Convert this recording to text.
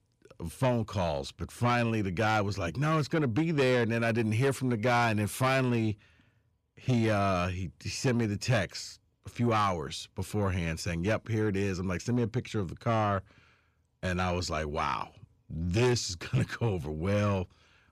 Phone calls, but finally the guy was like, "No, it's gonna be there." And then I didn't hear from the guy, and then finally, he, uh, he he sent me the text a few hours beforehand saying, "Yep, here it is." I'm like, "Send me a picture of the car," and I was like, "Wow, this is gonna go over well."